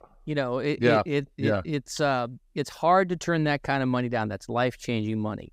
you know. It yeah. It, it, yeah. it it's uh it's hard to turn that kind of money down. That's life changing money.